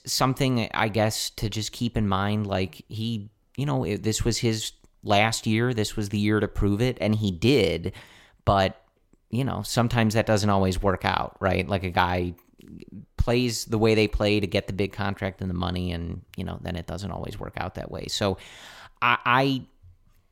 something i guess to just keep in mind like he you know if this was his last year this was the year to prove it and he did but you know sometimes that doesn't always work out right like a guy plays the way they play to get the big contract and the money and you know then it doesn't always work out that way so i i